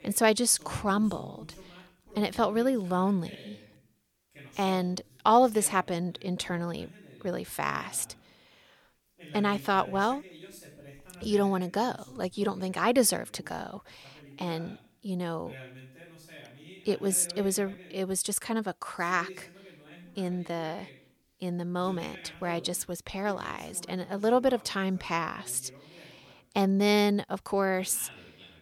And so I just crumbled. And it felt really lonely. And all of this happened internally really fast and i thought well you don't want to go like you don't think i deserve to go and you know it was it was a it was just kind of a crack in the in the moment where i just was paralyzed and a little bit of time passed and then of course